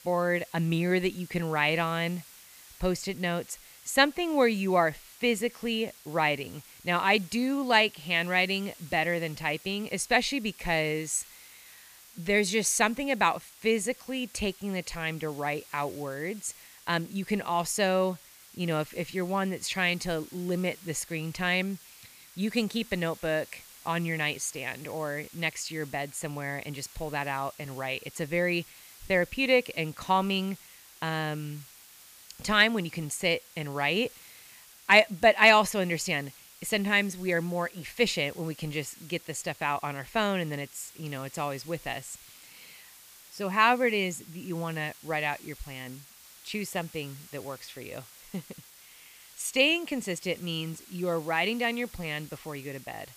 a mirror that you can write on. Post it notes, something where you are physically writing. Now, I do like handwriting better than typing, especially because there's just something about physically taking the time to write out words. Um, you can also, you know, if, if you're one that's trying to limit the screen time, you can keep a notebook on your nightstand or next to your bed somewhere and just pull that out and write. It's a very therapeutic and calming. Um, time when you can sit and write i but i also understand sometimes we are more efficient when we can just get this stuff out on our phone and then it's you know it's always with us so however it is that you want to write out your plan choose something that works for you staying consistent means you are writing down your plan before you go to bed